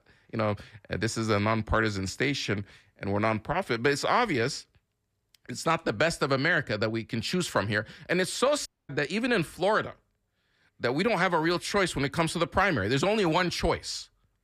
You know, this is a nonpartisan station and we're nonprofit, but it's obvious it's not the best of America that we can choose from here. And it's so sad that even in Florida, that we don't have a real choice when it comes to the primary. There's only one choice